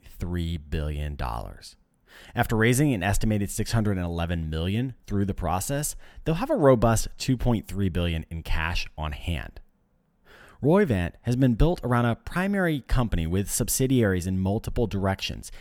billion. After raising an estimated $611 million through the process, they'll have a robust $2.3 billion in cash on hand. Royvant has been built around a primary company with subsidiaries in multiple directions,